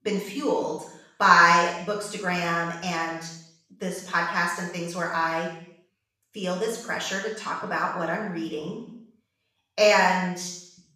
been fueled by bookstagram and this podcast and things where i feel this pressure to talk about what i'm reading and